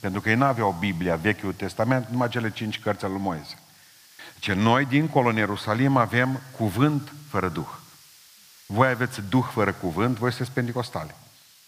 Pentru că ei nu aveau Biblia, Vechiul Testament, numai cele cinci cărți ale lui Moise. Zice, noi dincolo în Ierusalim avem cuvânt fără Duh. Voi aveți Duh fără cuvânt, voi sunteți pentecostali.